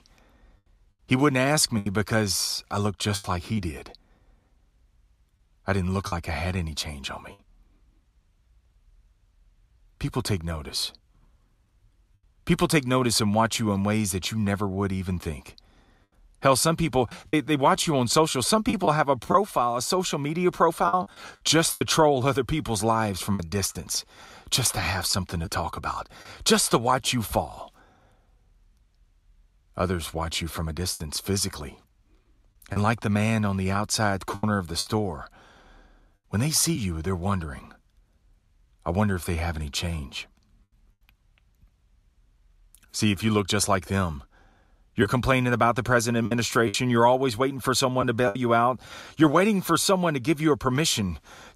He wouldn't ask me because I looked just like he did. I didn't look like I had any change on me. People take notice. People take notice and watch you in ways that you never would even think. Hell, some people they, they watch you on social. Some people have a profile, a social media profile, just to troll other people's lives from a distance, just to have something to talk about, just to watch you fall. Others watch you from a distance physically. And like the man on the outside corner of the store, when they see you, they're wondering. I wonder if they have any change. See if you look just like them. You're complaining about the president administration. You're always waiting for someone to bail you out. You're waiting for someone to give you a permission